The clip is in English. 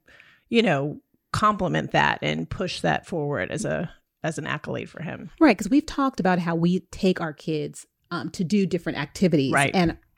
you know compliment that and push that forward mm-hmm. as a. As an accolade for him, right? Because we've talked about how we take our kids um, to do different activities, right? And